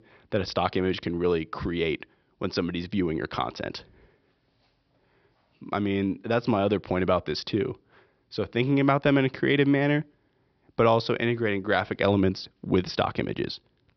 that a stock image can really create when somebody's viewing your content. I mean, that's my other point about this too. So thinking about them in a creative manner but also integrating graphic elements with stock images